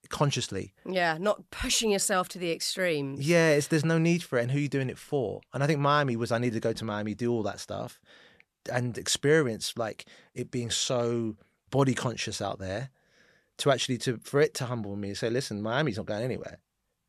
Consciously, yeah, not pushing yourself to the extreme. Yeah, it's, there's no need for it. And who are you doing it for? And I think Miami was I need to go to Miami, do all that stuff, and experience like it being so body conscious out there to actually to for it to humble me. and Say, listen, Miami's not going anywhere.